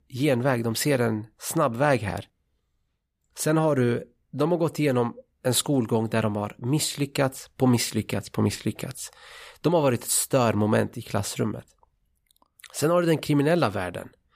genväg, de ser en snabbväg här. Sen har du, de har gått igenom en skolgång där de har misslyckats på misslyckats på misslyckats. De har varit ett störmoment i klassrummet. Sen har du den kriminella världen